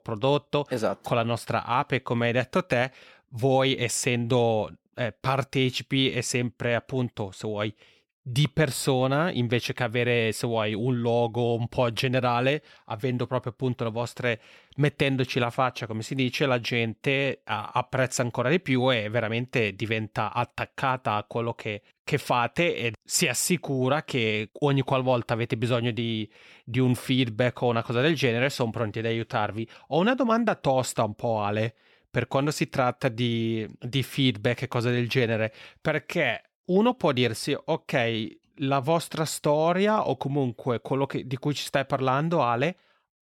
esatto. con la nostra app, e come hai detto te, voi essendo. Eh, partecipi e sempre appunto se vuoi di persona invece che avere se vuoi un logo un po' generale avendo proprio appunto le vostre mettendoci la faccia come si dice la gente apprezza ancora di più e veramente diventa attaccata a quello che, che fate e si assicura che ogni qualvolta avete bisogno di, di un feedback o una cosa del genere sono pronti ad aiutarvi ho una domanda tosta un po' Ale per quando si tratta di, di feedback e cose del genere, perché uno può dirsi: Ok, la vostra storia o comunque quello che, di cui ci stai parlando, Ale,